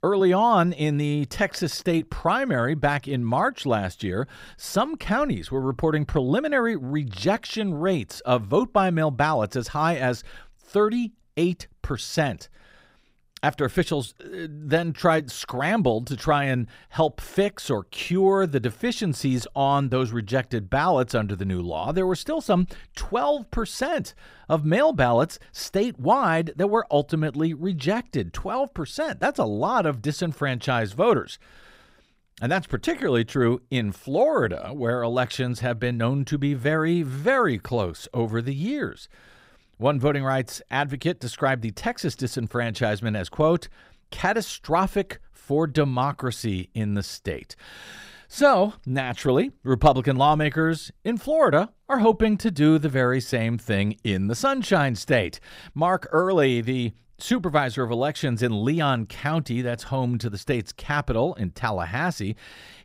Early on in the Texas state primary back in March last year, some counties were reporting preliminary rejection rates of vote by mail ballots as high as 38%. After officials then tried, scrambled to try and help fix or cure the deficiencies on those rejected ballots under the new law, there were still some 12% of mail ballots statewide that were ultimately rejected. 12%. That's a lot of disenfranchised voters. And that's particularly true in Florida, where elections have been known to be very, very close over the years. One voting rights advocate described the Texas disenfranchisement as, quote, catastrophic for democracy in the state. So, naturally, Republican lawmakers in Florida are hoping to do the very same thing in the Sunshine State. Mark Early, the Supervisor of Elections in Leon County, that's home to the state's capital in Tallahassee.